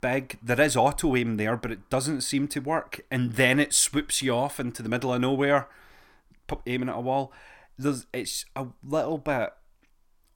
big. There is auto aim there, but it doesn't seem to work. And then it swoops you off into the middle of nowhere. Aiming at a wall, There's, it's a little bit